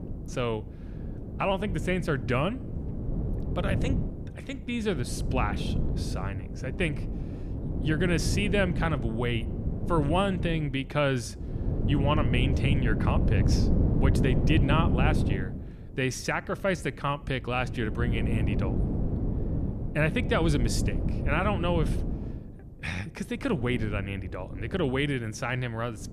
so i don't think the saints are done but i think i think these are the splash signings i think you're gonna see them kind of wait for one thing because you want to maintain your comp picks which they did not last year they sacrificed the comp pick last year to bring in andy dalton and I think that was a mistake. And I don't know if, because they could have waited on Andy Dalton. They could have waited and signed him